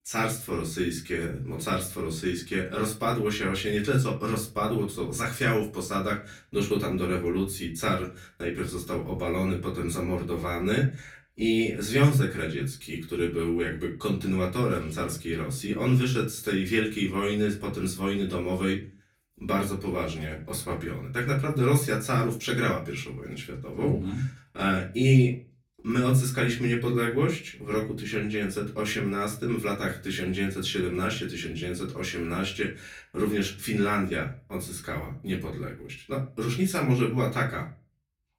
carstwo rosyjskie, mocarstwo rosyjskie rozpadło się właśnie nie tyle, co rozpadło, co zachwiało w posadach, doszło tam do rewolucji, car najpierw został obalony, potem zamordowany, i Związek Radziecki, który był jakby kontynuatorem carskiej Rosji, on wyszedł z tej wielkiej wojny, potem z wojny domowej, bardzo poważnie osłabiony. Tak naprawdę Rosja carów przegrała I wojnę światową. Mhm. I my odzyskaliśmy niepodległość w roku 1918. W latach 1917-1918 również Finlandia odzyskała niepodległość. No różnica może była taka,